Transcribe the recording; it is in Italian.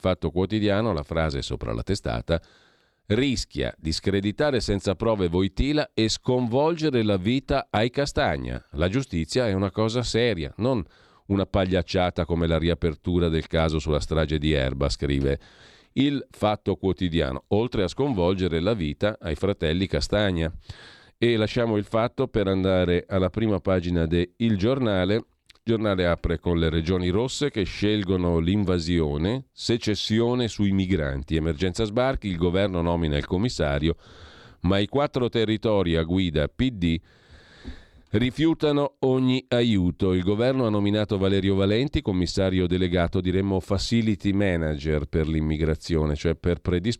Fatto Quotidiano, la frase è sopra la testata rischia di screditare senza prove Voitila e sconvolgere la vita ai castagna. La giustizia è una cosa seria, non una pagliacciata come la riapertura del caso sulla strage di Erba, scrive il fatto quotidiano, oltre a sconvolgere la vita ai fratelli castagna. E lasciamo il fatto per andare alla prima pagina del il giornale. Il giornale apre con le regioni rosse che scelgono l'invasione, secessione sui migranti, emergenza sbarchi, il governo nomina il commissario, ma i quattro territori a guida PD Rifiutano ogni aiuto. Il governo ha nominato Valerio Valenti, commissario delegato, diremmo facility manager per l'immigrazione, cioè per